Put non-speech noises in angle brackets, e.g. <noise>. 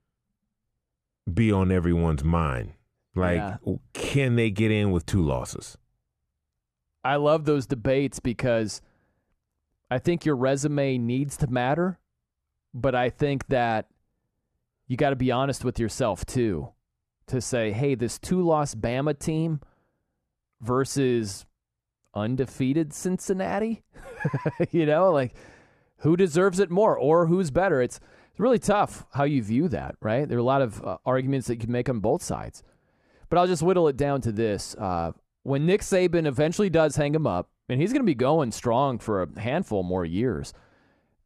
be on everyone's mind. Like, yeah. can they get in with two losses? I love those debates because I think your resume needs to matter, but I think that. You got to be honest with yourself too to say, hey, this two loss Bama team versus undefeated Cincinnati, <laughs> you know, like who deserves it more or who's better? It's, it's really tough how you view that, right? There are a lot of uh, arguments that you can make on both sides. But I'll just whittle it down to this uh, when Nick Saban eventually does hang him up, and he's going to be going strong for a handful more years.